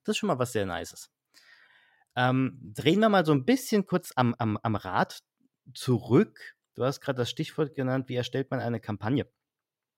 Das ist schon mal was sehr Nices. Ähm, drehen wir mal so ein bisschen kurz am, am, am Rad zurück. Du hast gerade das Stichwort genannt, wie erstellt man eine Kampagne?